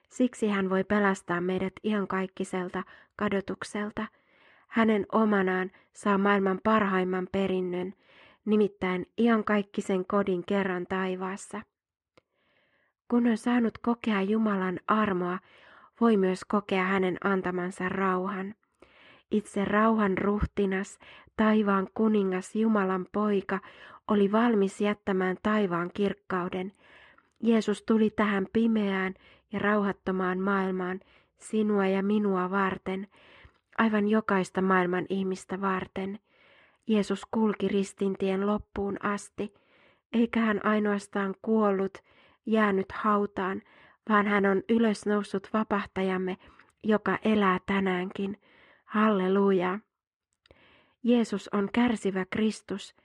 Siksi hän voi pelastaa meidät ihan kaikkiselta kadotukselta. Hänen omanaan saa maailman parhaimman perinnön, Nimittäin ian kaikki sen kodin kerran taivaassa. Kun on saanut kokea Jumalan armoa, voi myös kokea hänen antamansa rauhan. Itse rauhan ruhtinas, taivaan kuningas, Jumalan poika oli valmis jättämään taivaan kirkkauden. Jeesus tuli tähän pimeään ja rauhattomaan maailmaan, sinua ja minua varten, aivan jokaista maailman ihmistä varten. Jeesus kulki ristintien loppuun asti, eikä hän ainoastaan kuollut, jäänyt hautaan, vaan hän on ylösnoussut vapahtajamme, joka elää tänäänkin. Halleluja! Jeesus on kärsivä Kristus,